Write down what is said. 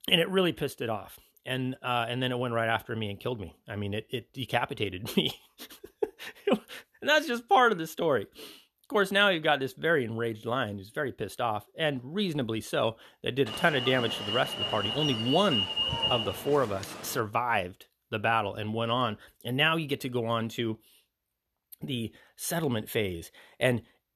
And it really pissed it off. And uh, and then it went right after me and killed me. I mean it it decapitated me. and that's just part of the story. Of course, now you've got this very enraged lion who's very pissed off, and reasonably so, that did a ton of damage to the rest of the party. Only one of the four of us survived the battle and went on. And now you get to go on to the settlement phase. And